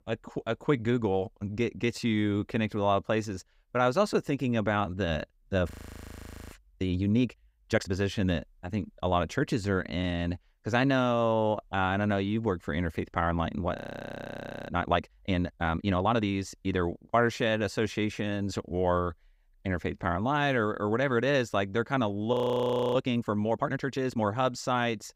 a quick Google get, gets you connected with a lot of places. But I was also thinking about the the the unique juxtaposition that I think a lot of churches are in. Because I know, uh, and I know you've worked for Interfaith Power and Light and whatnot, like. And um, you know, a lot of these either watershed associations or Interfaith Power and Light, or, or whatever it is, like they're kind of looking for more partner churches, more hub sites,